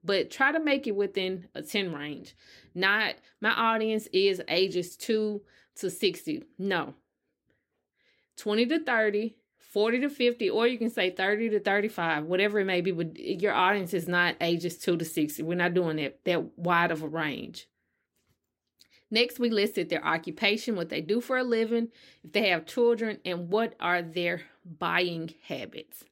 But try to make it within a 10 range. Not my audience is ages 2 to 60. No. 20 to 30, 40 to 50, or you can say 30 to 35, whatever it may be. But your audience is not ages 2 to 60. We're not doing that, that wide of a range. Next, we listed their occupation, what they do for a living, if they have children, and what are their buying habits.